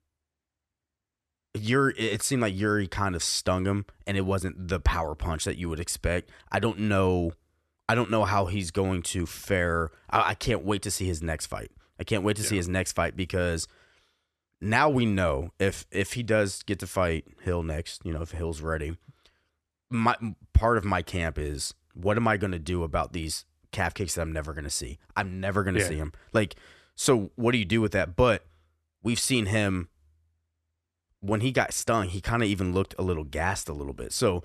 Yuri it seemed like Yuri kind of stung him, and it wasn't the power punch that you would expect. I don't know, I don't know how he's going to fare. I, I can't wait to see his next fight. I can't wait to yeah. see his next fight because now we know if if he does get to fight Hill next, you know if Hill's ready. My part of my camp is: what am I going to do about these calf kicks that I'm never going to see? I'm never going to yeah. see him like. So what do you do with that but we've seen him when he got stung he kind of even looked a little gassed a little bit. So